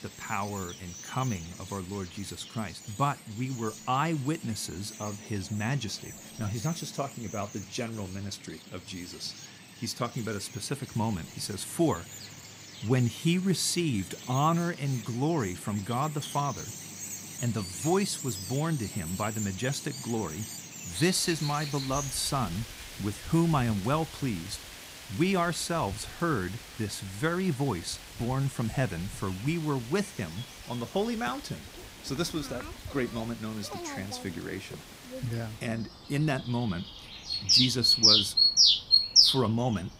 the power and coming of our Lord Jesus Christ, but we were eyewitnesses of his majesty. Now, he's not just talking about the general ministry of Jesus, he's talking about a specific moment. He says, For when he received honor and glory from God the Father, and the voice was borne to him by the majestic glory, this is my beloved son with whom i am well pleased. we ourselves heard this very voice born from heaven, for we were with him on the holy mountain. so this was that great moment known as the transfiguration. Yeah. and in that moment, jesus was for a moment,